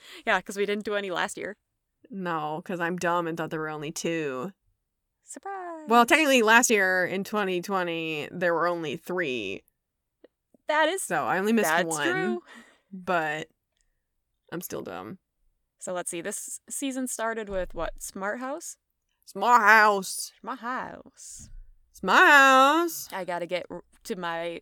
yeah, because we didn't do any last year. No, because I'm dumb and thought there were only two. Surprise! Well, technically, last year in 2020, there were only three. That is so. I only missed that's one. True. but I'm still dumb. So let's see. This season started with what? Smart House? Smart House. My house. It's my house. I got to get to my